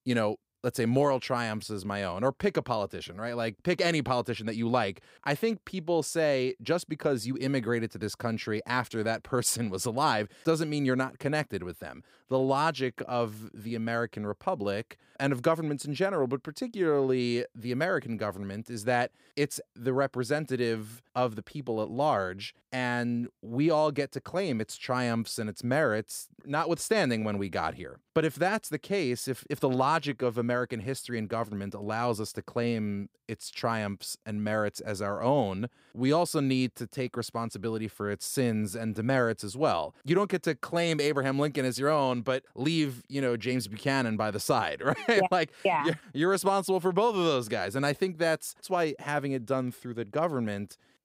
you know, let's say moral triumphs is my own or pick a politician right like pick any politician that you like i think people say just because you immigrated to this country after that person was alive doesn't mean you're not connected with them the logic of the american republic and of governments in general but particularly the american government is that it's the representative of the people at large and we all get to claim its triumphs and its merits, notwithstanding when we got here. But if that's the case, if if the logic of American history and government allows us to claim its triumphs and merits as our own, we also need to take responsibility for its sins and demerits as well. You don't get to claim Abraham Lincoln as your own, but leave you know James Buchanan by the side, right? Yeah. like yeah. you're, you're responsible for both of those guys. And I think that's, that's why having it done through the government.